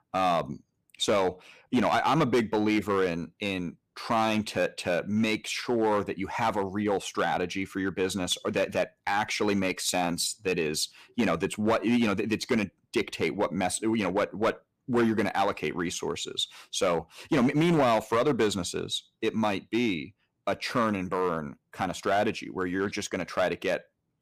um so you know I, i'm a big believer in in trying to to make sure that you have a real strategy for your business or that that actually makes sense that is you know that's what you know that's going to Dictate what mess you know, what what where you're going to allocate resources. So you know. M- meanwhile, for other businesses, it might be a churn and burn kind of strategy where you're just going to try to get